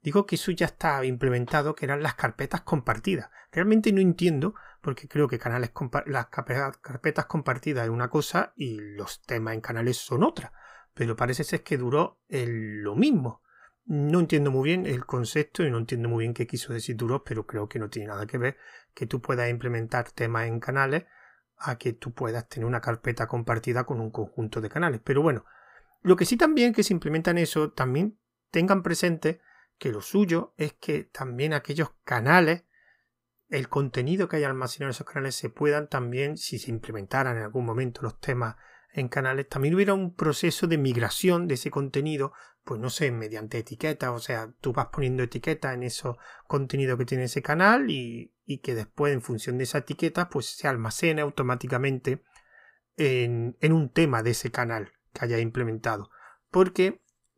digo que eso ya estaba implementado, que eran las carpetas compartidas. Realmente no entiendo, porque creo que canales compa- las carpetas compartidas es una cosa y los temas en canales son otra. Pero parece ser que duró el, lo mismo. No entiendo muy bien el concepto y no entiendo muy bien qué quiso decir duró, pero creo que no tiene nada que ver que tú puedas implementar temas en canales a que tú puedas tener una carpeta compartida con un conjunto de canales. Pero bueno, lo que sí también que se implementan eso, también tengan presente que lo suyo es que también aquellos canales, el contenido que hay almacenado en esos canales, se puedan también, si se implementaran en algún momento los temas. En canales también hubiera un proceso de migración de ese contenido, pues no sé, mediante etiquetas, o sea, tú vas poniendo etiquetas en esos contenidos que tiene ese canal y, y que después, en función de esa etiqueta, pues se almacena automáticamente en, en un tema de ese canal que haya implementado. Porque